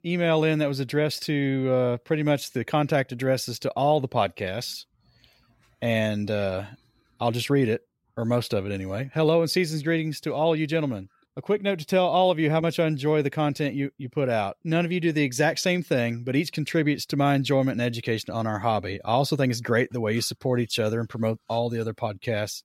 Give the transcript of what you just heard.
email in that was addressed to uh, pretty much the contact addresses to all the podcasts. And uh, I'll just read it, or most of it anyway. Hello and season's greetings to all of you gentlemen. A quick note to tell all of you how much I enjoy the content you, you put out. None of you do the exact same thing, but each contributes to my enjoyment and education on our hobby. I also think it's great the way you support each other and promote all the other podcasts,